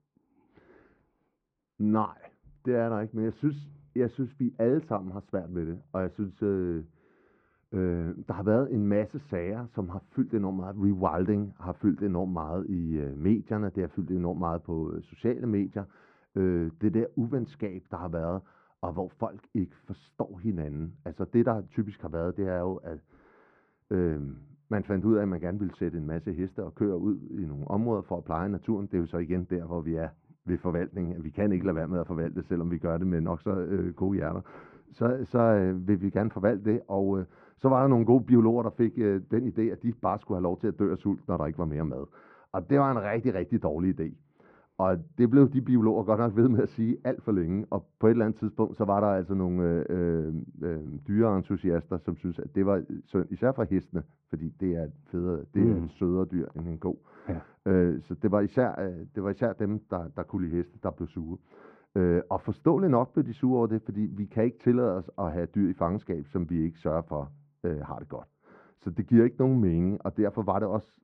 Nej, det er der ikke. Men jeg synes, jeg synes vi alle sammen har svært ved det. Og jeg synes, øh, øh, der har været en masse sager, som har fyldt enormt meget. Rewilding har fyldt enormt meget i øh, medierne. Det har fyldt enormt meget på sociale medier. Øh, det der uvenskab, der har været og hvor folk ikke forstår hinanden. Altså det, der typisk har været, det er jo, at øh, man fandt ud af, at man gerne ville sætte en masse heste og køre ud i nogle områder for at pleje naturen. Det er jo så igen der, hvor vi er ved forvaltning. Vi kan ikke lade være med at forvalte, selvom vi gør det med nok så øh, gode hjerter. Så, så øh, vil vi gerne forvalte det, og øh, så var der nogle gode biologer, der fik øh, den idé, at de bare skulle have lov til at dø af sult, når der ikke var mere mad. Og det var en rigtig, rigtig dårlig idé. Og det blev de biologer godt nok ved med at sige alt for længe. Og på et eller andet tidspunkt, så var der altså nogle øh, øh, øh, dyreentusiaster, som syntes, at det var synd. især for hestene, fordi det er mm. et sødere dyr end en god. Ja. Øh, så det var især, øh, det var især dem, der, der kunne lide heste, der blev sure. Øh, og forståeligt nok blev de sure over det, fordi vi kan ikke tillade os at have dyr i fangenskab, som vi ikke sørger for øh, har det godt. Så det giver ikke nogen mening, og derfor var det også